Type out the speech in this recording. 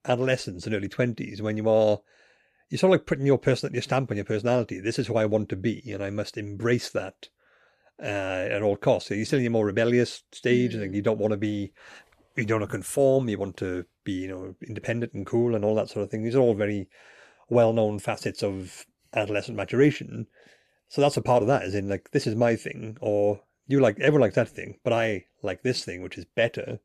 adolescence and early twenties when you are you sort of like putting your personal, your stamp on your personality. This is who I want to be, and I must embrace that uh, at all costs. So you're still in your more rebellious stage, and like you don't want to be, you don't want to conform. You want to be, you know, independent and cool and all that sort of thing. These are all very well-known facets of adolescent maturation. So that's a part of that, is in like this is my thing, or you like everyone likes that thing, but I like this thing, which is better.